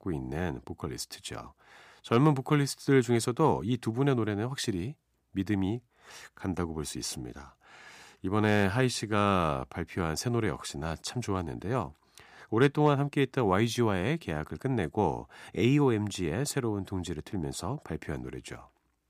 있는 보컬리스트죠. 젊은 보컬리스트들 중에서도 이두 분의 노래는 확실히 믿음이 간다고 볼수 있습니다. 이번에 하이 씨가 발표한 새 노래 역시나 참 좋았는데요. 오랫동안 함께 했던 YG와의 계약을 끝내고 AOMG의 새로운 둥지를 틀면서 발표한 노래죠.